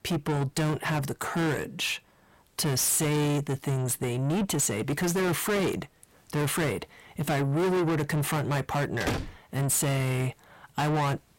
people don't have the courage to say the things they need to say because they're afraid they're afraid if i really were to confront my partner and say i want